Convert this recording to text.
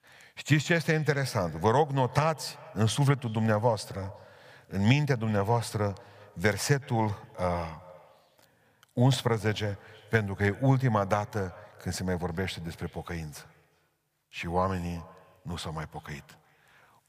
Știți ce este interesant? Vă rog, notați în sufletul dumneavoastră, în mintea dumneavoastră, versetul uh, 11, pentru că e ultima dată când se mai vorbește despre pocăință. Și oamenii nu s-au mai pocăit.